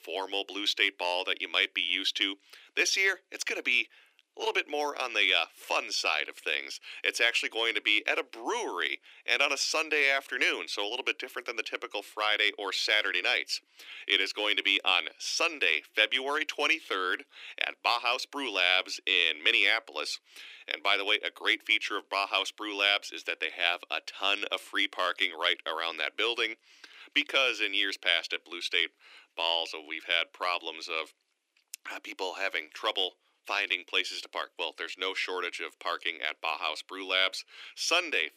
formal Blue State Ball that you might be used to. This year, it's going to be a little bit more on the uh, fun side of things. It's actually going to be at a brewery and on a Sunday afternoon, so a little bit different than the typical Friday or Saturday nights. It is going to be on Sunday, February 23rd at Bauhaus Brew Labs in Minneapolis. And by the way, a great feature of Bauhaus Brew Labs is that they have a ton of free parking right around that building because in years past at Blue State Balls, we've had problems of uh, people having trouble. Finding places to park. Well, there's no shortage of parking at Bauhaus Brew Labs. Sunday,